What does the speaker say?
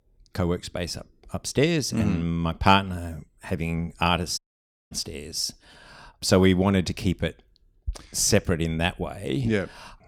co-work space up upstairs mm. and my partner having artists downstairs so we wanted to keep it separate in that way Yeah.